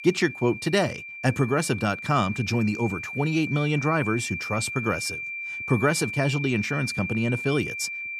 Get your quote today at progressive.com to join the over 28 million drivers who trust Progressive. Progressive Casualty Insurance Company and Affiliates.